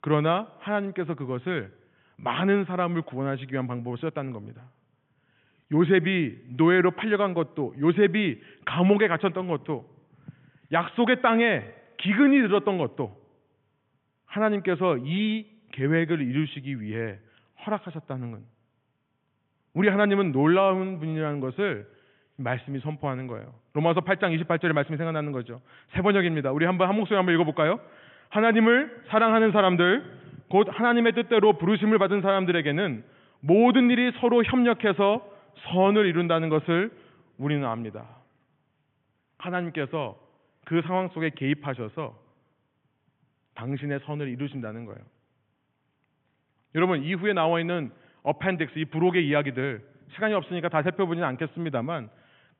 그러나 하나님께서 그것을 많은 사람을 구원하시기 위한 방법을 썼다는 겁니다. 요셉이 노예로 팔려간 것도, 요셉이 감옥에 갇혔던 것도, 약속의 땅에 기근이 들었던 것도 하나님께서 이 계획을 이루시기 위해 허락하셨다는 건. 우리 하나님은 놀라운 분이라는 것을 말씀이 선포하는 거예요. 로마서 8장 28절의 말씀이 생각나는 거죠. 세 번역입니다. 우리 한번 한목소리 한번 읽어볼까요? 하나님을 사랑하는 사람들. 곧 하나님의 뜻대로 부르심을 받은 사람들에게는 모든 일이 서로 협력해서 선을 이룬다는 것을 우리는 압니다. 하나님께서 그 상황 속에 개입하셔서 당신의 선을 이루신다는 거예요. 여러분, 이후에 나와 있는 어펜덱스 이 부록의 이야기들 시간이 없으니까 다 살펴보지는 않겠습니다만